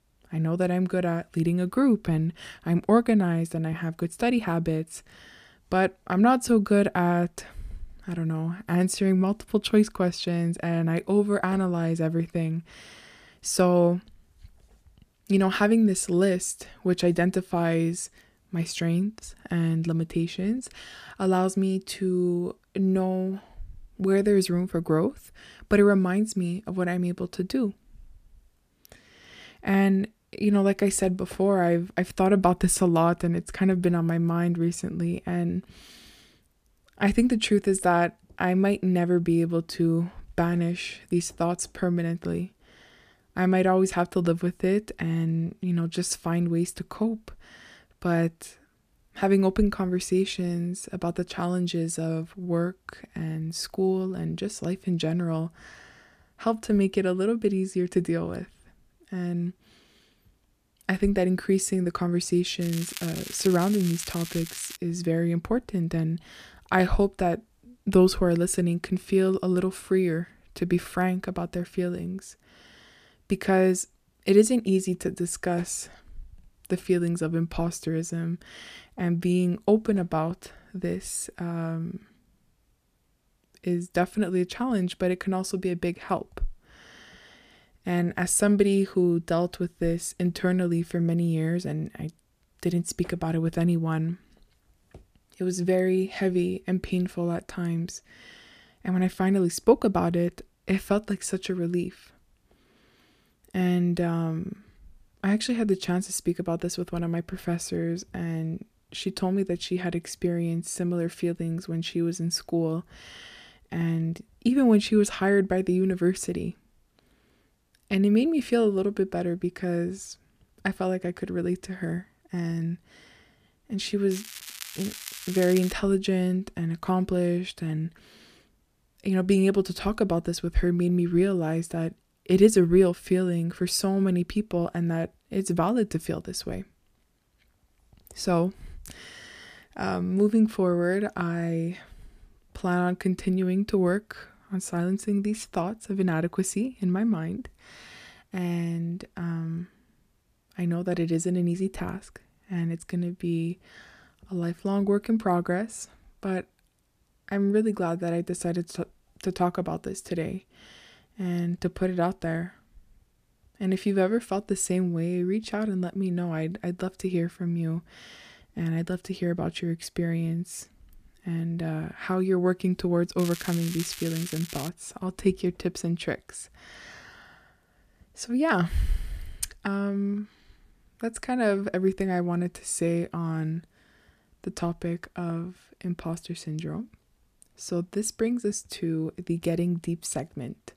I know that I'm good at leading a group and I'm organized and I have good study habits, but I'm not so good at, I don't know, answering multiple choice questions and I overanalyze everything. So, you know, having this list which identifies my strengths and limitations allows me to know where there is room for growth, but it reminds me of what I'm able to do. And you know, like I said before, I've I've thought about this a lot and it's kind of been on my mind recently and I think the truth is that I might never be able to banish these thoughts permanently. I might always have to live with it and, you know, just find ways to cope. But Having open conversations about the challenges of work and school and just life in general helped to make it a little bit easier to deal with. And I think that increasing the conversations uh, surrounding these topics is very important. And I hope that those who are listening can feel a little freer to be frank about their feelings because it isn't easy to discuss. The feelings of imposterism and being open about this um, is definitely a challenge but it can also be a big help and as somebody who dealt with this internally for many years and i didn't speak about it with anyone it was very heavy and painful at times and when i finally spoke about it it felt like such a relief and um I actually had the chance to speak about this with one of my professors and she told me that she had experienced similar feelings when she was in school and even when she was hired by the university. And it made me feel a little bit better because I felt like I could relate to her and and she was you know, very intelligent and accomplished and you know being able to talk about this with her made me realize that it is a real feeling for so many people, and that it's valid to feel this way. So, um, moving forward, I plan on continuing to work on silencing these thoughts of inadequacy in my mind. And um, I know that it isn't an easy task, and it's going to be a lifelong work in progress. But I'm really glad that I decided to, to talk about this today. And to put it out there. And if you've ever felt the same way, reach out and let me know. I'd, I'd love to hear from you. And I'd love to hear about your experience and uh, how you're working towards overcoming these feelings and thoughts. I'll take your tips and tricks. So, yeah, um, that's kind of everything I wanted to say on the topic of imposter syndrome. So, this brings us to the Getting Deep segment.